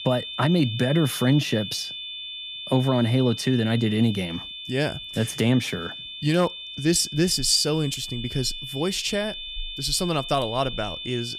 but I made better friendships over on Halo 2 than I did any game. Yeah. That's damn sure. You know, this, this is so interesting because voice chat, this is something I've thought a lot about, is